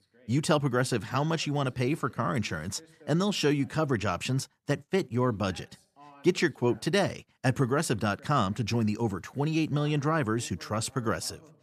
You tell Progressive how much you want to pay for car insurance, and they'll show you coverage options that fit your budget. Get your quote today at progressive.com to join the over 28 million drivers who trust Progressive.